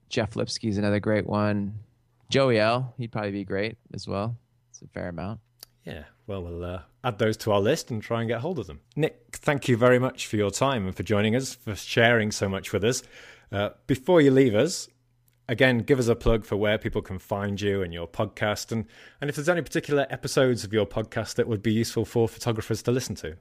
Jeff lipsky is another great one. Joey L., he'd probably be great as well. It's a fair amount. Yeah. Well, we'll uh, add those to our list and try and get hold of them. Nick, thank you very much for your time and for joining us, for sharing so much with us. Uh, before you leave us, again, give us a plug for where people can find you and your podcast. And, and if there's any particular episodes of your podcast that would be useful for photographers to listen to.